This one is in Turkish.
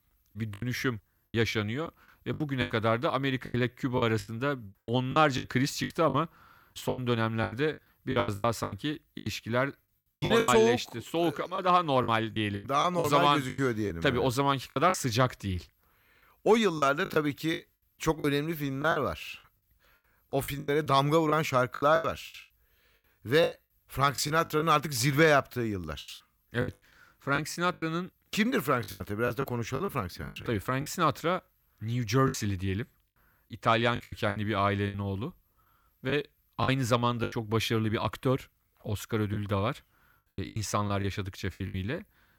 bir dönüşüm yaşanıyor ve bugüne kadar da Amerika ile Küba arasında onlarca kriz çıktı ama son dönemlerde biraz daha sanki ilişkiler yine normalleşti. Soğuk, soğuk ama daha normal diyelim. Daha normal o zaman, gözüküyor diyelim. Tabii o zamanki kadar sıcak değil. O yıllarda tabii ki çok önemli filmler var. O filmlere damga vuran şarkılar var. Ve Frank Sinatra'nın artık zirve yaptığı yıllar. Evet. Frank Sinatra'nın Kimdir Frank Sinatra? Biraz da konuşalım Frank Sinatra'yı. Tabii Frank Sinatra New Jersey'li diyelim. İtalyan kökenli bir ailenin oğlu. Ve aynı zamanda çok başarılı bir aktör. Oscar ödülü de var. Ee, i̇nsanlar Yaşadıkça filmiyle.